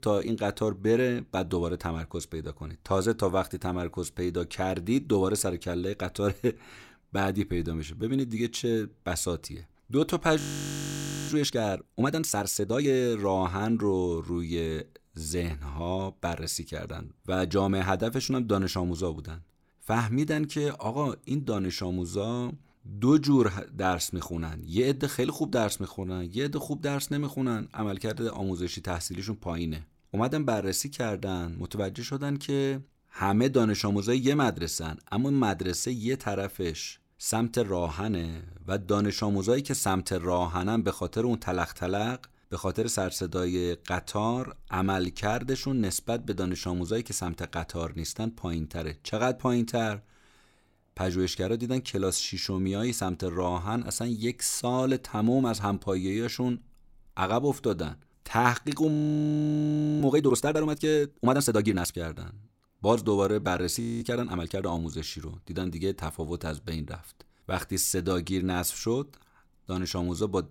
تا این قطار بره بعد دوباره تمرکز پیدا کنید تازه تا وقتی تمرکز پیدا کردید دوباره سر کله قطار بعدی پیدا میشه ببینید دیگه چه بساتیه دو تا پژوهشگر اومدن سر صدای راهن رو روی ها بررسی کردند و جامعه هدفشون هم دانش آموزا بودن فهمیدن که آقا این دانش آموزا دو جور درس میخونن یه عده خیلی خوب درس میخونن یه عده خوب درس نمیخونن عملکرد در آموزشی تحصیلشون پایینه اومدن بررسی کردن متوجه شدن که همه دانش آموزای یه مدرسن اما مدرسه یه طرفش سمت راهنه و دانش آموزایی که سمت راهنن به خاطر اون تلق تلخ به خاطر سرصدای قطار عمل نسبت به دانش آموزایی که سمت قطار نیستن پایینتره چقدر پایین تر؟ دیدن کلاس شیشومی سمت راهن اصلا یک سال تمام از همپایه عقب افتادن تحقیق اون موقعی درستتر در اومد که اومدن صداگیر نصب کردن باز دوباره بررسی کردن عمل کردن آموزشی رو دیدن دیگه تفاوت از بین رفت وقتی صداگیر نصب شد دانش آموزا با